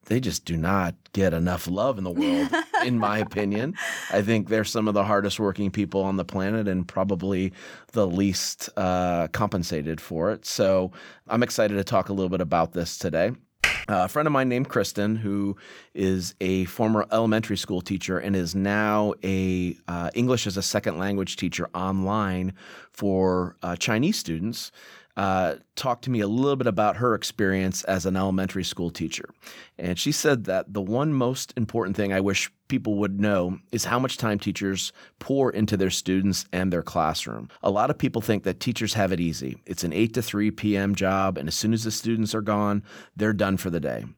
they just do not get enough love in the world in my opinion. I think they're some of the hardest working people on the planet and probably the least uh, compensated for it. So I'm excited to talk a little bit about this today. Uh, a friend of mine named Kristen, who is a former elementary school teacher and is now a uh, English as a second language teacher online for uh, Chinese students. Uh, talked to me a little bit about her experience as an elementary school teacher and she said that the one most important thing i wish people would know is how much time teachers pour into their students and their classroom a lot of people think that teachers have it easy it's an 8 to 3 p.m job and as soon as the students are gone they're done for the day